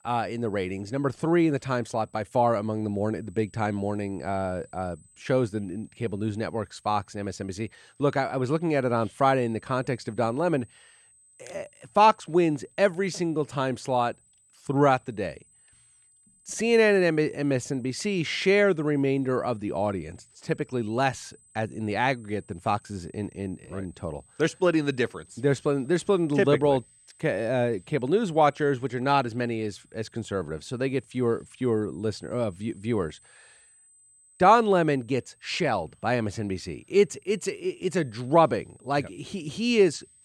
Uh, in the ratings. Number three in the time slot by far among the morning the big time morning uh, uh, shows the cable news networks, Fox and MSNBC. Look, I, I was looking at it on Friday in the context of Don Lemon. Fox wins every single time slot throughout the day. CNN and MSNBC share the remainder of the audience. It's typically less as in the aggregate than Fox's in in, right. in total. They're splitting the difference. They're splitting. They're splitting typically. the liberal ca- uh, cable news watchers, which are not as many as as conservatives. So they get fewer fewer listeners uh, view, viewers. Don Lemon gets shelled by MSNBC. It's it's it's a drubbing. Like yep. he he is